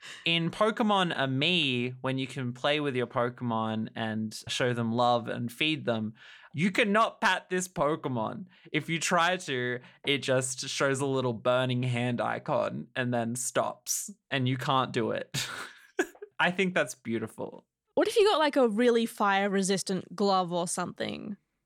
In Pokemon Ami, when you can play with your Pokemon and show them love and feed them, you cannot pat this Pokemon. If you try to, it just shows a little burning hand icon and then stops, and you can't do it. I think that's beautiful. What if you got like a really fire resistant glove or something?